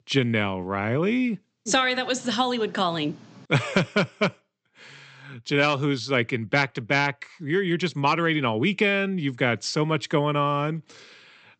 Janelle Riley. Sorry, that was the Hollywood calling. Janelle, who's like in back to back, you're just moderating all weekend. You've got so much going on.